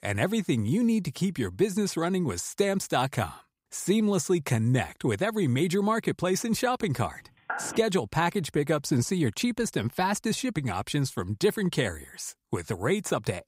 and everything you need to keep your business running with Stamps.com seamlessly connect with every major marketplace and shopping cart. Schedule package pickups and see your cheapest and fastest shipping options from different carriers. With rates up to